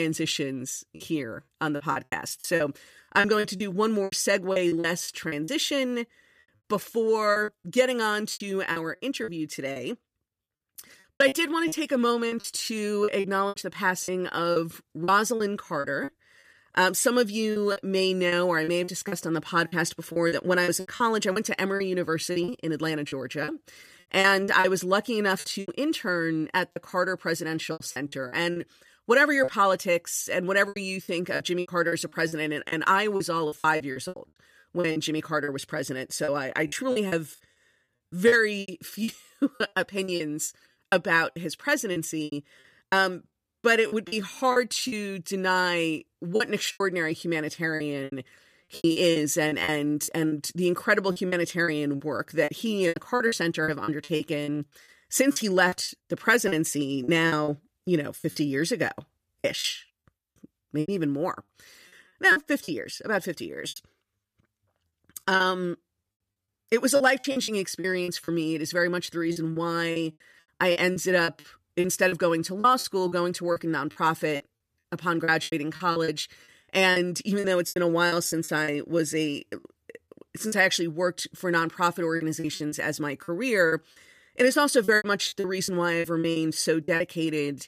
here on the podcast. So I'm going to do one more segue less transition before getting on to our interview today. But I did want to take a moment to acknowledge the passing of Rosalind Carter. Um, some of you may know, or I may have discussed on the podcast before that when I was in college, I went to Emory University in Atlanta, Georgia. And I was lucky enough to intern at the Carter Presidential Center. And whatever your politics and whatever you think of Jimmy Carter as a president, and, and I was all of five years old when Jimmy Carter was president. So I, I truly have very few opinions about his presidency. Um, but it would be hard to deny what an extraordinary humanitarian he is and and and the incredible humanitarian work that he and the Carter Center have undertaken since he left the presidency now you know 50 years ago ish maybe even more now 50 years about 50 years um it was a life-changing experience for me it is very much the reason why i ended up instead of going to law school going to work in nonprofit upon graduating college and even though it's been a while since i was a since i actually worked for nonprofit organizations as my career and it it's also very much the reason why i've remained so dedicated